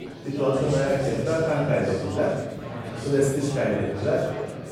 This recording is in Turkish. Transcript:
Bir tonda dayak yediler. Kan kaybettiler. Prestij kaybettiler.